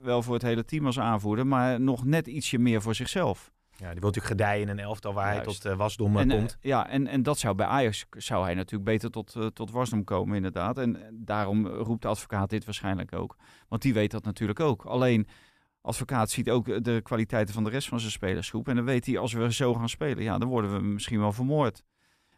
wel voor het hele team als aanvoerder, maar nog net ietsje meer voor zichzelf. Ja, Die wil natuurlijk gedijen in een elftal waar Luister. hij tot wasdom en, komt. Uh, ja, en, en dat zou bij Ajax zou hij natuurlijk beter tot, uh, tot wasdom komen, inderdaad. En, en daarom roept de advocaat dit waarschijnlijk ook. Want die weet dat natuurlijk ook. Alleen, de advocaat ziet ook de kwaliteiten van de rest van zijn spelersgroep. En dan weet hij, als we zo gaan spelen, ja, dan worden we misschien wel vermoord.